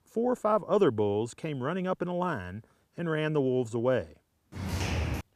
four or five other bulls came running up in a line and ran the wolves away.